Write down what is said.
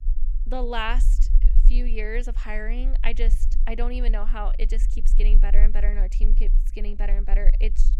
the last few years of hiring, I just, I don't even know how it just keeps getting better and better, and our team keeps getting better and better. It's